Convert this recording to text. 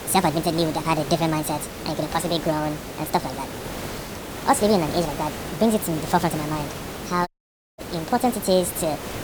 self admittedly would have had a different mindset and you could have possibly grown and stuff like that. Us living in an age like that brings it to the forefront of my mind how important it is to